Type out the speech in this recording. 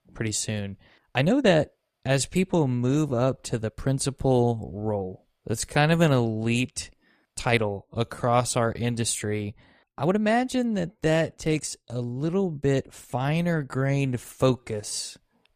pretty soon. I know that as people move up to the principal role, that's kind of an elite title across our industry. I would imagine that that takes a little bit finer grained focus.